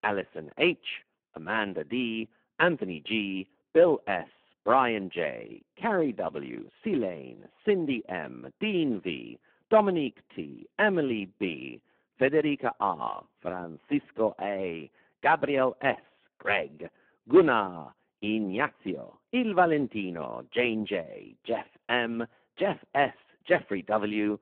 Alison H, Amanda D, Anthony G, Bill S, Brian J, Carrie W, Celine, Cindy M, Dean V, Dominique T, Emily B, Federica R, Francisco A, Gabriel S, Greg, Gunnar, Ignazio, Il Valentino, Jane J, Jeff M, Jeff S, Jeffrey W,